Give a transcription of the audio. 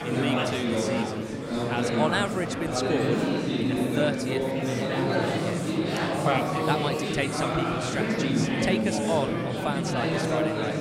in League Two this season has, on average, been scored in the 30th minute of the game. Wow. That might dictate some people's strategies. Take us on on fanslide this Friday night